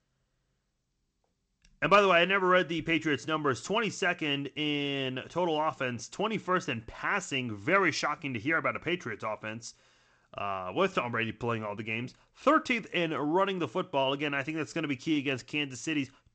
And by the way, I never read the Patriots numbers 22nd in total offense, 21st in passing. Very shocking to hear about a Patriots offense uh, with Tom Brady playing all the games. 13th in running the football. Again, I think that's going to be key against Kansas City's